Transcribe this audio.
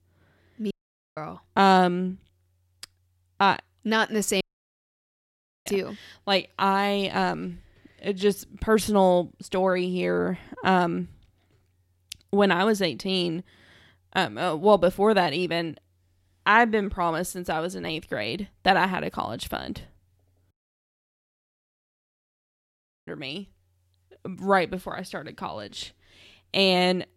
me girl um i not in the same yeah. too like i um just personal story here um when I was eighteen, um, uh, well, before that even, I've been promised since I was in eighth grade that I had a college fund, under me right before I started college, and